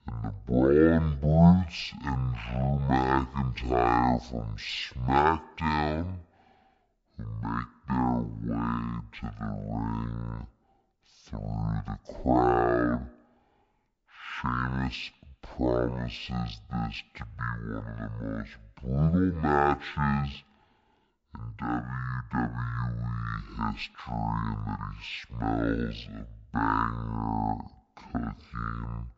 in the Brawlin' Brutes and Drew McIntyre from SmackDown who make their way to the ring through the crowd. Sheamus promises this to be one of the most brutal matches. In WWE history, and that he smells a banger cooking.